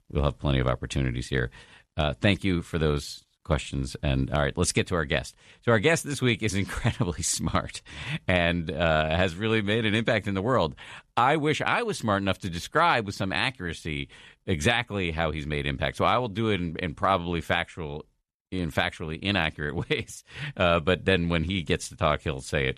we'll have plenty of opportunities here uh, thank you for those questions and all right let's get to our guest so our guest this week is incredibly smart and uh, has really made an impact in the world i wish i was smart enough to describe with some accuracy exactly how he's made impact so i will do it in, in probably factual in factually inaccurate ways uh, but then when he gets to talk he'll say it